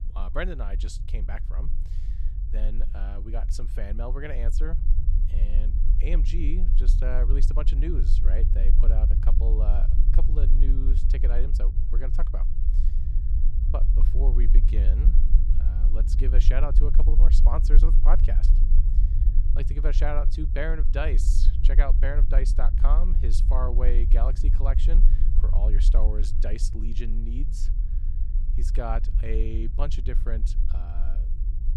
uh, brendan and i just came back from then uh, we got some fan mail we're going to answer and amg just uh, released a bunch of news right they put out a couple uh, a couple of news ticket items that we're going to talk about but before we begin uh, let's give a shout out to a couple of our sponsors of the podcast. I'd like to give a shout out to Baron of Dice. Check out baronofdice.com, his faraway galaxy collection for all your Star Wars Dice Legion needs. He's got a bunch of different uh,